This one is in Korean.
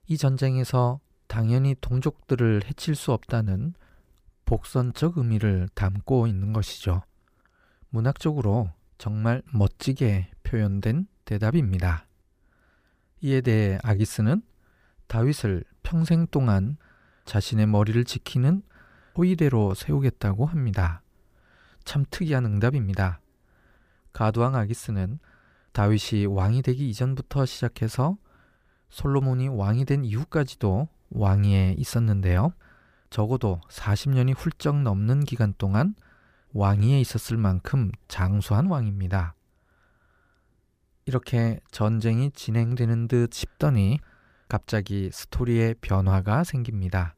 이 전쟁에서 당연히 동족들을 해칠 수 없다는 복선적 의미를 담고 있는 것이죠. 문학적으로 정말 멋지게 표현된 대답입니다. 이에 대해 아기스는 다윗을 평생 동안 자신의 머리를 지키는 호의대로 세우겠다고 합니다 참 특이한 응답입니다 가두왕 아기스는 다윗이 왕이 되기 이전부터 시작해서 솔로몬이 왕이 된 이후까지도 왕위에 있었는데요 적어도 40년이 훌쩍 넘는 기간 동안 왕위에 있었을 만큼 장수한 왕입니다 이렇게 전쟁이 진행되는 듯 싶더니 갑자기 스토리에 변화가 생깁니다